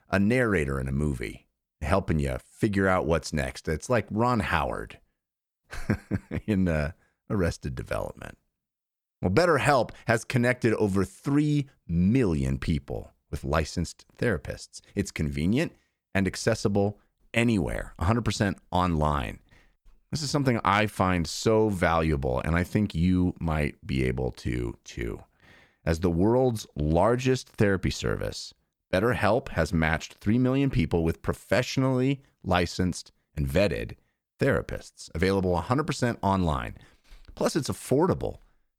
a narrator in a movie helping you figure out what's next. It's like Ron Howard in uh, Arrested Development. Well, BetterHelp has connected over 3 million people with licensed therapists. It's convenient and accessible anywhere, 100% online. This is something I find so valuable, and I think you might be able to too. As the world's largest therapy service, BetterHelp has matched 3 million people with professionally licensed and vetted therapists, available 100% online. Plus, it's affordable.